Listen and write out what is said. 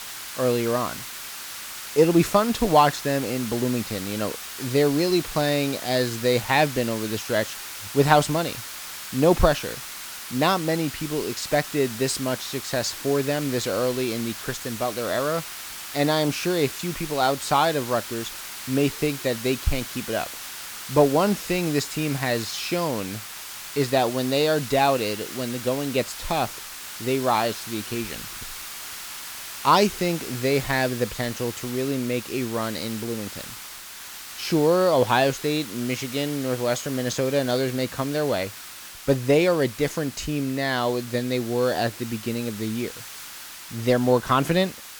earlier on it'll be fun to watch them in bloomington you know they're really playing as they have been over the stretch with house money no pressure not many people expected this much success for them this early in the Kristen Butler era, and I am sure a few people outside of Rutgers may think that they can't keep it up. But one thing this team has shown is that when they are doubted, when the going gets tough, they rise to the occasion. I think they have the potential to really make a run in Bloomington. Sure, Ohio State, Michigan, Northwestern, Minnesota, and others may come their way. But they are a different team now than they were at the beginning of the year. They're more confident.